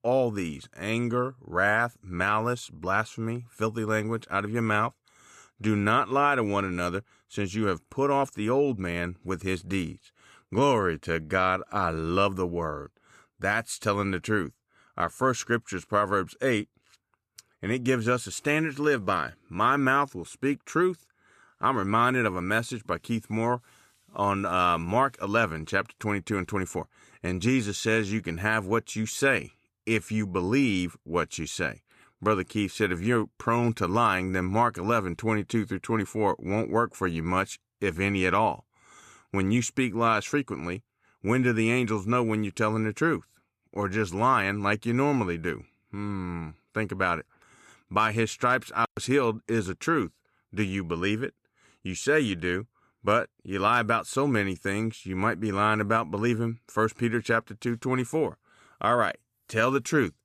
all these anger, wrath, malice, blasphemy, filthy language out of your mouth. Do not lie to one another, since you have put off the old man with his deeds. Glory to God, I love the word. That's telling the truth. Our first scripture is Proverbs 8, and it gives us a standard to live by. My mouth will speak truth. I'm reminded of a message by Keith Moore. On, uh, Mark 11, chapter 22 and 24. And Jesus says you can have what you say if you believe what you say. Brother Keith said, if you're prone to lying, then Mark 11, 22 through 24 won't work for you much, if any at all. When you speak lies frequently, when do the angels know when you're telling the truth or just lying like you normally do? Hmm. Think about it. By his stripes, I was healed is a truth. Do you believe it? You say you do but you lie about so many things you might be lying about believing first peter chapter 2:24 all right tell the truth